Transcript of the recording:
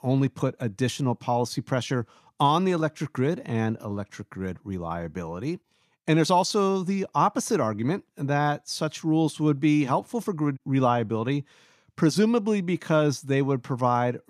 only put additional policy pressure on the electric grid and electric grid reliability. And there's also the opposite argument that such rules would be helpful for grid reliability, presumably because they would provide